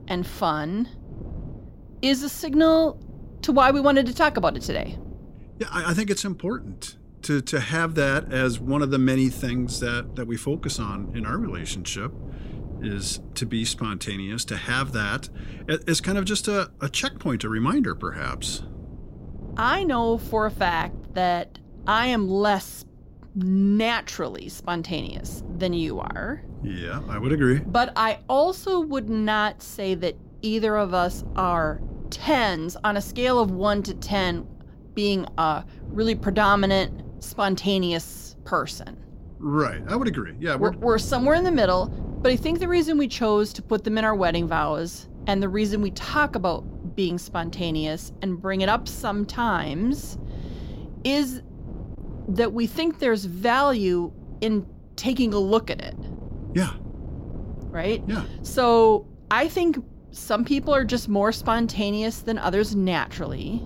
and fun is a signal to why we wanted to talk about it today. Yeah, I, I think it's important to to have that as one of the many things that, that we focus on in our relationship is to be spontaneous, to have that as, as kind of just a, a checkpoint, a reminder, perhaps. I know for a fact that I am less naturally spontaneous than you are. Yeah, I would agree. But I also would not say that either of us are tens on a scale of one to 10, being a really predominant spontaneous person. Right. I would agree. Yeah. Would. We're, we're somewhere in the middle. But I think the reason we chose to put them in our wedding vows and the reason we talk about. Being spontaneous and bring it up sometimes is that we think there's value in taking a look at it. Yeah. Right. Yeah. So I think some people are just more spontaneous than others naturally.